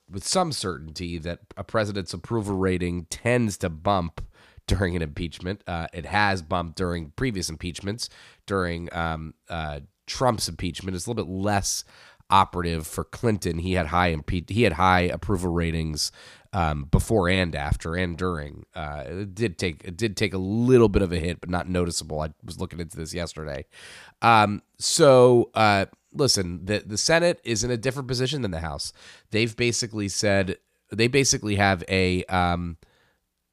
with some certainty that a president's approval rating tends to bump. During an impeachment. Uh, it has bumped during previous impeachments, during um uh Trump's impeachment. It's a little bit less operative for Clinton. He had high impeach he had high approval ratings um, before and after and during uh it did take it did take a little bit of a hit, but not noticeable. I was looking into this yesterday. Um so uh listen, the the Senate is in a different position than the House. They've basically said they basically have a um